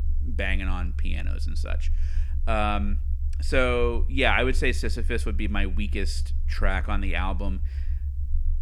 banging on pianos and such um, so yeah i would say sisyphus would be my weakest track on the album